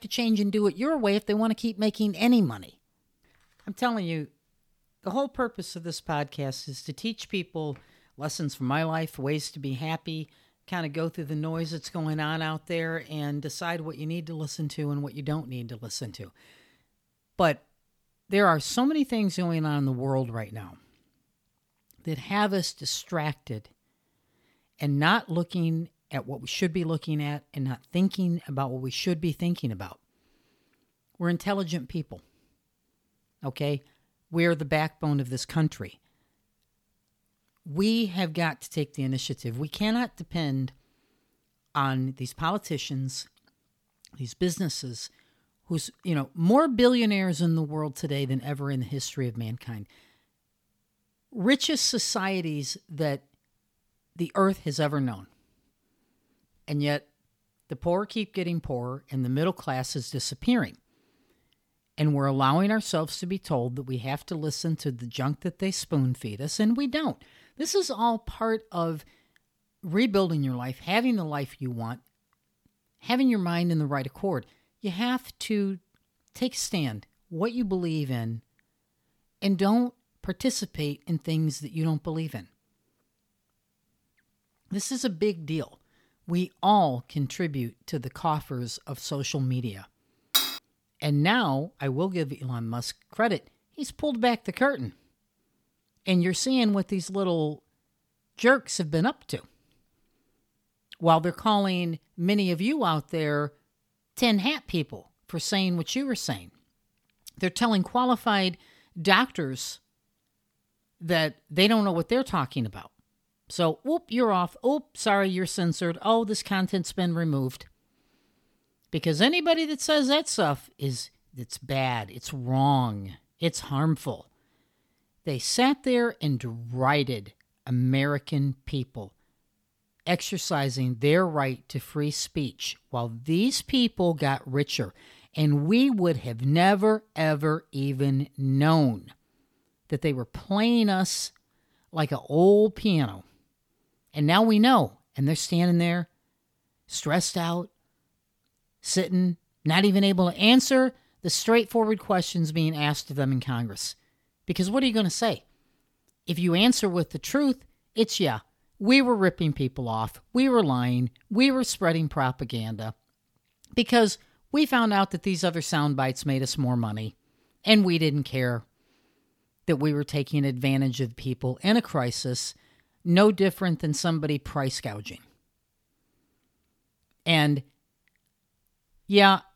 to change and do it your way if they want to keep making any money. I'm telling you, the whole purpose of this podcast is to teach people lessons from my life, ways to be happy, kind of go through the noise that's going on out there and decide what you need to listen to and what you don't need to listen to. But there are so many things going on in the world right now that have us distracted and not looking at what we should be looking at and not thinking about what we should be thinking about. We're intelligent people, okay? we're the backbone of this country. we have got to take the initiative. we cannot depend on these politicians, these businesses, who's, you know, more billionaires in the world today than ever in the history of mankind. richest societies that the earth has ever known. and yet the poor keep getting poorer and the middle class is disappearing and we're allowing ourselves to be told that we have to listen to the junk that they spoon-feed us and we don't. This is all part of rebuilding your life, having the life you want, having your mind in the right accord. You have to take a stand what you believe in and don't participate in things that you don't believe in. This is a big deal. We all contribute to the coffers of social media. And now I will give Elon Musk credit. He's pulled back the curtain. And you're seeing what these little jerks have been up to. While they're calling many of you out there 10 hat people for saying what you were saying, they're telling qualified doctors that they don't know what they're talking about. So, whoop, you're off. Oop, sorry, you're censored. Oh, this content's been removed. Because anybody that says that stuff is it's bad, it's wrong, it's harmful. They sat there and derided American people, exercising their right to free speech while these people got richer, and we would have never, ever even known that they were playing us like an old piano, and now we know, and they're standing there stressed out. Sitting, not even able to answer the straightforward questions being asked of them in Congress. Because what are you going to say? If you answer with the truth, it's yeah, we were ripping people off. We were lying. We were spreading propaganda because we found out that these other sound bites made us more money and we didn't care that we were taking advantage of people in a crisis, no different than somebody price gouging. And yeah,